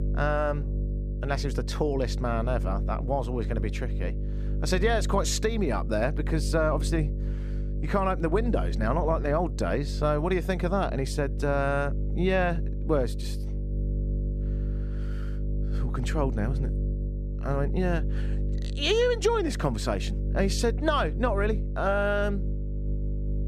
um, unless he was the tallest man ever. That was always going to be tricky. I said, Yeah, it's quite steamy up there because uh, obviously. You can't open the windows now, not like the old days. So, what do you think of that? And he said, uh, "Yeah, well, it's just all controlled now, isn't it?" I went, "Yeah." Are you enjoying this conversation? And he said, "No, not really." Um,